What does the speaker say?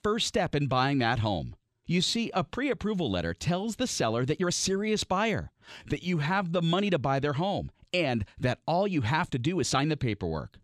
first step in buying that home. You see, a pre approval letter tells the seller that you're a serious buyer, that you have the money to buy their home, and that all you have to do is sign the paperwork.